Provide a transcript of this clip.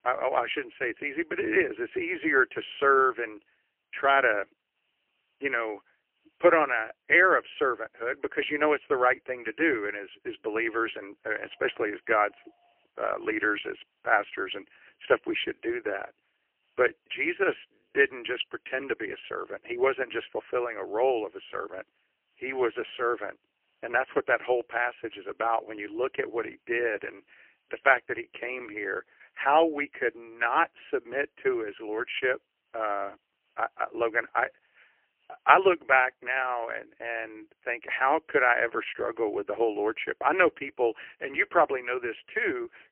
I, oh, I shouldn't say it's easy, but it is. It's easier to serve and try to you know put on an air of servanthood because you know it's the right thing to do. And as as believers, and especially as God's uh, leaders, as pastors and stuff, we should do that. But Jesus didn't just pretend to be a servant. He wasn't just fulfilling a role of a servant. He was a servant. And that's what that whole passage is about when you look at what he did and the fact that he came here, how we could not submit to his lordship. Uh, I, I, Logan, I. I look back now and and think how could I ever struggle with the whole lordship? I know people and you probably know this too